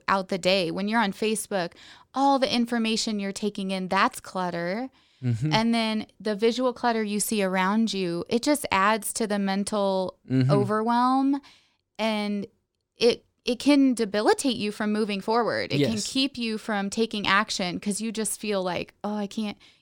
the day when you're on Facebook, all the information you're taking in, that's clutter. Mm-hmm. And then the visual clutter you see around you, it just adds to the mental mm-hmm. overwhelm and it it can debilitate you from moving forward it yes. can keep you from taking action cuz you just feel like oh i can't